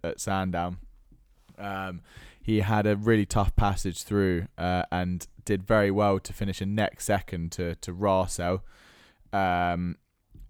at Sandown. Um, he had a really tough passage through uh, and did very well to finish a next second to to Rassel. Um,